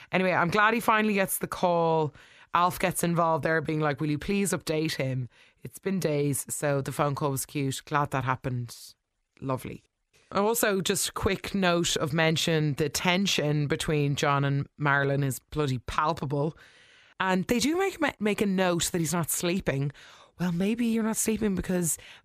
Anyway, I'm glad he finally gets the call. Alf gets involved there being like, will you please update him? It's been days. So the phone call was cute. Glad that happened. Lovely. Also, just a quick note of mention the tension between John and Marilyn is bloody palpable. And they do make, make a note that he's not sleeping. Well, maybe you're not sleeping because